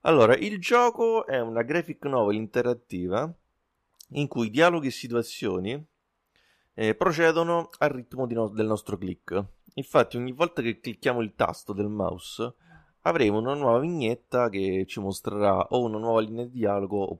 Allora, il gioco è una graphic novel interattiva in cui dialoghi e situazioni. E procedono al ritmo no- del nostro click. Infatti, ogni volta che clicchiamo il tasto del mouse, avremo una nuova vignetta che ci mostrerà o una nuova linea di dialogo